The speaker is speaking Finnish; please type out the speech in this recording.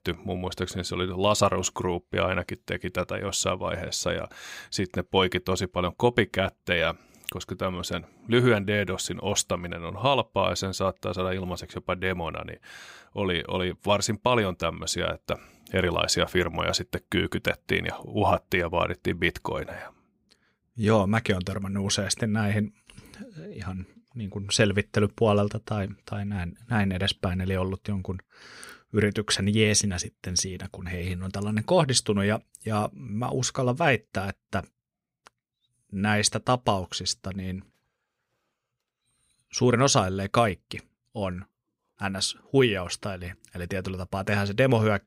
Mun muistaakseni se oli Lazarus Group, ainakin teki tätä jossain vaiheessa, ja sitten ne poikit tosi paljon kopikättejä, koska tämmöisen lyhyen DDoSin ostaminen on halpaa ja sen saattaa saada ilmaiseksi jopa demona, niin oli, oli, varsin paljon tämmöisiä, että erilaisia firmoja sitten kyykytettiin ja uhattiin ja vaadittiin bitcoineja. Joo, mäkin olen törmännyt useasti näihin ihan niin kuin selvittelypuolelta tai, tai näin, näin, edespäin, eli ollut jonkun yrityksen jeesinä sitten siinä, kun heihin on tällainen kohdistunut, ja, ja mä uskalla väittää, että Näistä tapauksista niin suurin osa, ellei kaikki, on NS-huijausta. Eli, eli tietyllä tapaa tehdään se